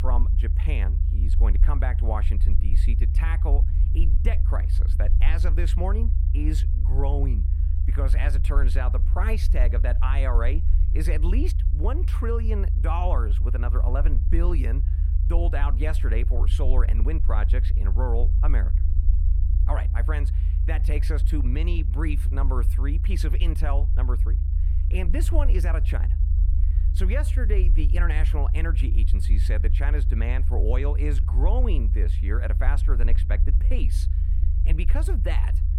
Japan. He's going to come back to Washington D.C. to tackle a debt crisis that as of this morning is growing because as it turns out the price tag of that IRA is at least 1 trillion dollars with another 11 billion doled out yesterday for solar and wind projects in rural America. All right, my friends, that takes us to mini brief number three, piece of intel number three. And this one is out of China. So, yesterday, the International Energy Agency said that China's demand for oil is growing this year at a faster than expected pace. And because of that,